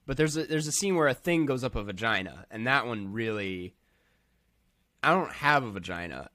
but there's a there's a scene where a thing goes up a vagina and that one really i don't have a vagina